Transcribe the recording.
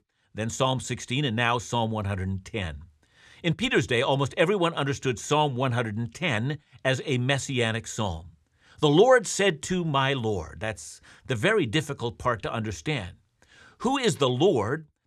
then Psalm 16, and now Psalm 110. In Peter's day, almost everyone understood Psalm 110 as a messianic psalm. The Lord said to my Lord. That's the very difficult part to understand. Who is the Lord